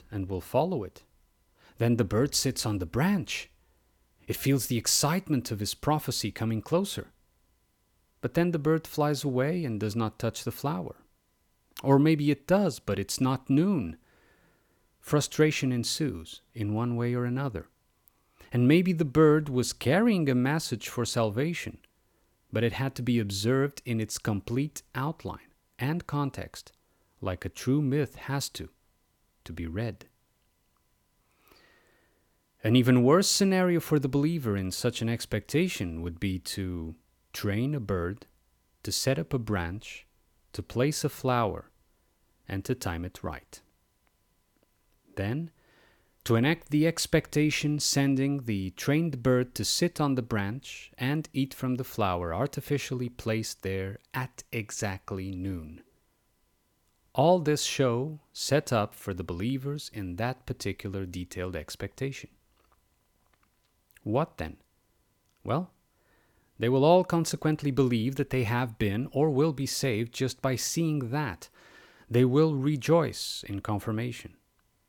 and will follow it. Then the bird sits on the branch. It feels the excitement of his prophecy coming closer. But then the bird flies away and does not touch the flower. Or maybe it does, but it's not noon. Frustration ensues in one way or another. And maybe the bird was carrying a message for salvation but it had to be observed in its complete outline and context like a true myth has to to be read an even worse scenario for the believer in such an expectation would be to train a bird to set up a branch to place a flower and to time it right. then. To enact the expectation, sending the trained bird to sit on the branch and eat from the flower artificially placed there at exactly noon. All this show set up for the believers in that particular detailed expectation. What then? Well, they will all consequently believe that they have been or will be saved just by seeing that. They will rejoice in confirmation.